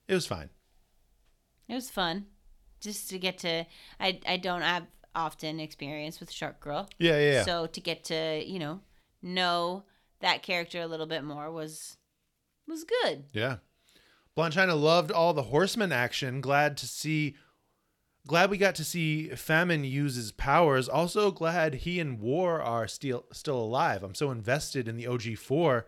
it was fine it was fun just to get to i i don't have often experience with shark girl yeah yeah, yeah. so to get to you know know that character a little bit more was was good yeah blanchina loved all the horseman action glad to see glad we got to see famine uses powers also glad he and war are still still alive i'm so invested in the og4